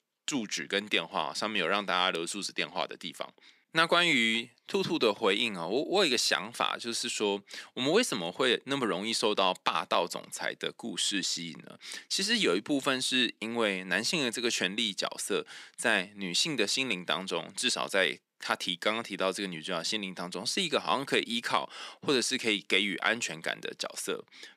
住址跟电话，上面有让大家留住址电话的地方。那关于兔兔的回应啊、哦，我我有一个想法，就是说我们为什么会那么容易受到霸道总裁的故事吸引呢？其实有一部分是因为男性的这个权力角色，在女性的心灵当中，至少在。他提刚刚提到这个女主角的心灵当中是一个好像可以依靠，或者是可以给予安全感的角色